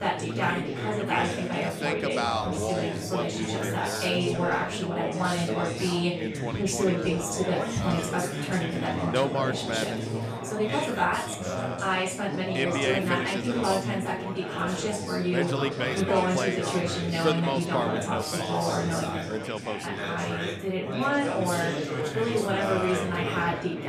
I mean, when you think about walls what we've endured in the world of sports in 2020, oh yeah, um, no March Madness. Uh, NBA finishes in a bubble, right? Major League Baseball plays for the most part with no fans, right? Until postseason play, right? Um,